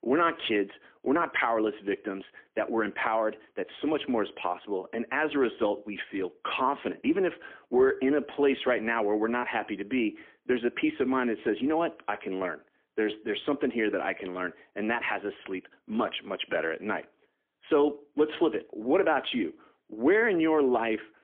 we're not kids, we're not powerless victims, that we're empowered, that so much more is possible. And as a result, we feel confident. Even if we're in a place right now where we're not happy to be, there's a peace of mind that says, you know what, I can learn. There's, there's something here that I can learn. And that has us sleep much, much better at night. So let's flip it. What about you? Where in your life?